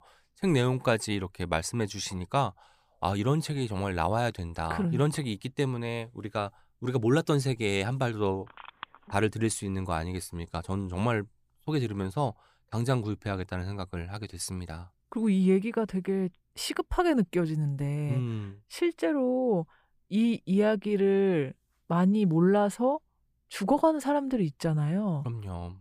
책 내용까지 이렇게 말씀해 주시니까 아 이런 책이 정말 나와야 된다 그러고. 이런 책이 있기 때문에 우리가 우리가 몰랐던 세계에 한발더 발을 들일 수 있는 거 아니겠습니까 저는 정말 소개 들으면서 당장 구입해야겠다는 생각을 하게 됐습니다 그리고 이 얘기가 되게 시급하게 느껴지는데 음. 실제로 이 이야기를 많이 몰라서 죽어가는 사람들이 있잖아요. 그럼요.